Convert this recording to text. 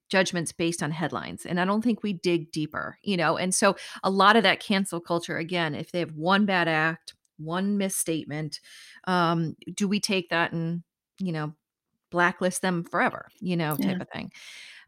judgments based on headlines. And I don't think we dig deeper, you know. And so a lot of that cancel culture, again, if they have one bad act, one misstatement, um, do we take that and, you know, blacklist them forever, you know, type yeah. of thing.